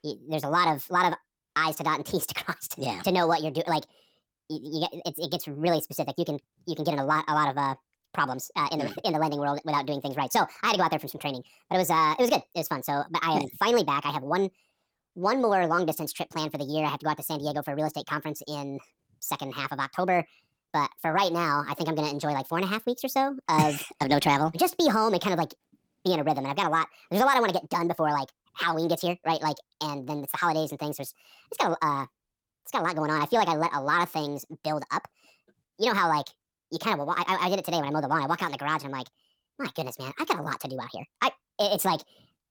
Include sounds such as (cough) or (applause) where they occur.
you, there's a lot of, a lot of I's to dot and T's to cross to, yeah. to know what you're doing. Like you, you get, it's, it gets really specific. You can, you can get in a lot, a lot of, uh, Problems uh, in the mm. in the lending world without doing things right. So I had to go out there for some training, but it was uh, it was good. It was fun. So, but I am yeah. finally back. I have one one more long distance trip planned for the year. I have to go out to San Diego for a real estate conference in second half of October. But for right now, I think I'm going to enjoy like four and a half weeks or so of (laughs) of no travel. Just be home and kind of like be in a rhythm. And I've got a lot. There's a lot I want to get done before like Halloween gets here, right? Like, and then it's the holidays and things. So There's, it's got a, uh, it's got a lot going on. I feel like I let a lot of things build up. You know how like you kind of well, I, I I did it today when I mowed the lawn. I walk out in the garage and I'm like, my goodness, man, I've got a lot to do out here. I, it, it's like.